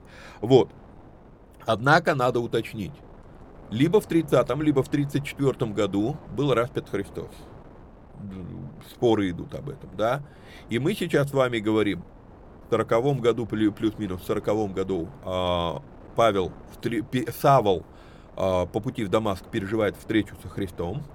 Вот. Однако надо уточнить. Либо в 30-м, либо в 34-м году был распят Христос. Споры идут об этом, да? И мы сейчас с вами говорим. В 40-м году, плюс-минус, в 40-м году а, Павел, Савал, а, по пути в Дамаск переживает встречу со Христом.